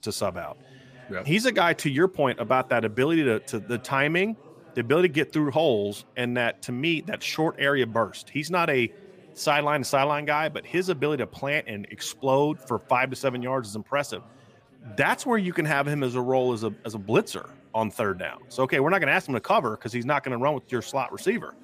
to sub out yeah. he's a guy to your point about that ability to, to the timing the ability to get through holes and that to me that short area burst he's not a sideline to sideline guy but his ability to plant and explode for five to seven yards is impressive that's where you can have him as a role as a, as a blitzer on third down. So okay, we're not going to ask him to cover because he's not going to run with your slot receiver,